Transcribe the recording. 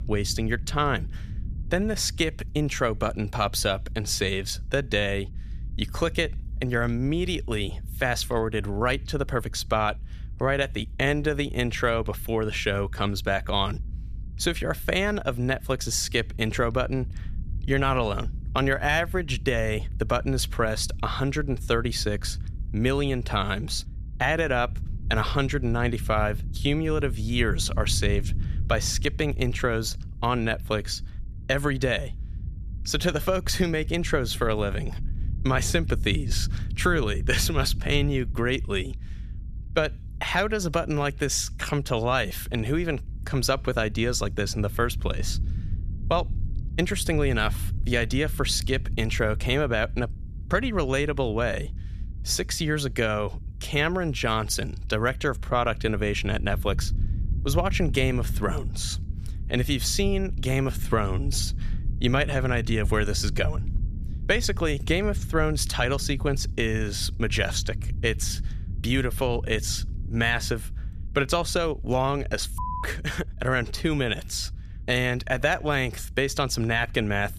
wasting your time. Then the skip intro button pops up and saves the day. You click it and you're immediately fast forwarded right to the perfect spot. Right at the end of the intro before the show comes back on. So, if you're a fan of Netflix's skip intro button, you're not alone. On your average day, the button is pressed 136 million times, added up, and 195 cumulative years are saved by skipping intros on Netflix every day. So, to the folks who make intros for a living, my sympathies. Truly, this must pain you greatly. But how does a button like this come to life, and who even comes up with ideas like this in the first place? Well, interestingly enough, the idea for skip intro came about in a pretty relatable way. Six years ago, Cameron Johnson, director of product innovation at Netflix, was watching Game of Thrones. And if you've seen Game of Thrones, you might have an idea of where this is going. Basically, Game of Thrones title sequence is majestic, it's beautiful, it's massive but it's also long as fuck at around two minutes and at that length based on some napkin math